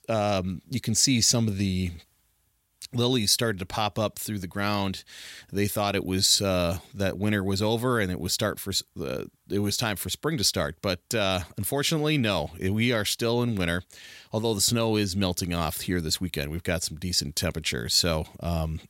um, you can see some of the. Lilies started to pop up through the ground. They thought it was uh, that winter was over and it was start for the, it was time for spring to start. But uh, unfortunately, no, we are still in winter. Although the snow is melting off here this weekend, we've got some decent temperatures. So um,